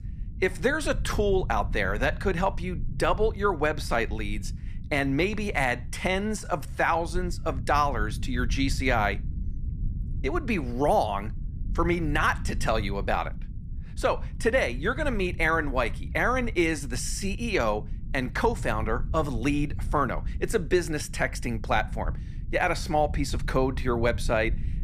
if there's a tool out there that could help you double your website leads and maybe add tens of thousands of dollars to your gci, it would be wrong for me not to tell you about it. so today you're going to meet aaron weike. aaron is the ceo and co-founder of lead it's a business texting platform. you add a small piece of code to your website